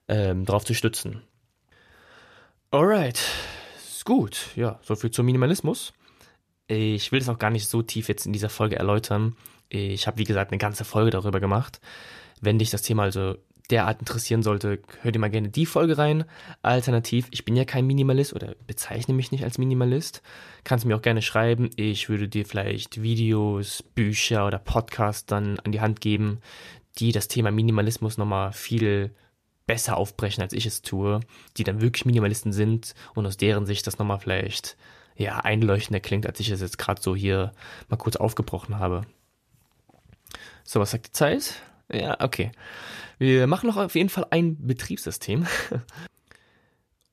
ähm, darauf zu stützen. Alright, ist gut. Ja, so viel zum Minimalismus. Ich will es auch gar nicht so tief jetzt in dieser Folge erläutern. Ich habe wie gesagt eine ganze Folge darüber gemacht. Wenn dich das Thema also Derart interessieren sollte, hör dir mal gerne die Folge rein. Alternativ, ich bin ja kein Minimalist oder bezeichne mich nicht als Minimalist. Kannst du mir auch gerne schreiben, ich würde dir vielleicht Videos, Bücher oder Podcasts dann an die Hand geben, die das Thema Minimalismus nochmal viel besser aufbrechen, als ich es tue, die dann wirklich Minimalisten sind und aus deren Sicht das nochmal vielleicht ja einleuchtender klingt, als ich es jetzt gerade so hier mal kurz aufgebrochen habe. So, was sagt die Zeit? Ja, okay. Wir machen noch auf jeden Fall ein Betriebssystem.